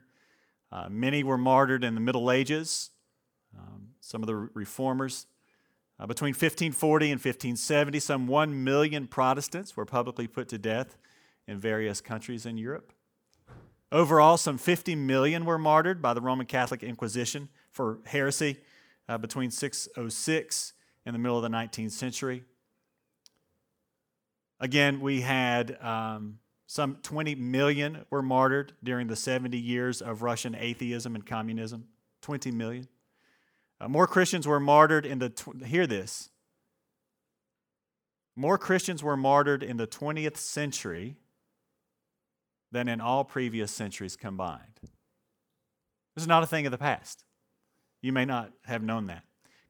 Uh, many were martyred in the Middle Ages. Um, some of the reformers. Uh, between 1540 and 1570, some 1 million Protestants were publicly put to death in various countries in Europe. Overall, some 50 million were martyred by the Roman Catholic Inquisition for heresy uh, between 606 and the middle of the 19th century. Again, we had um, some 20 million were martyred during the 70 years of Russian atheism and communism. 20 million. Uh, more Christians were martyred in the tw- hear this More Christians were martyred in the 20th century than in all previous centuries combined. This is not a thing of the past. You may not have known that.